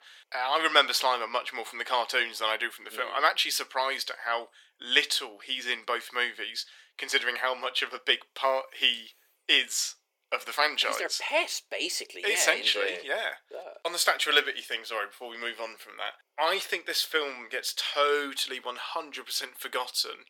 I remember Slimer much more from the cartoons than I do from the film. Mm. I'm actually surprised at how little he's in both movies, considering how much of a big part he is of the franchise their pet basically yeah, essentially the, yeah. yeah on the statue of liberty thing sorry before we move on from that i think this film gets totally 100% forgotten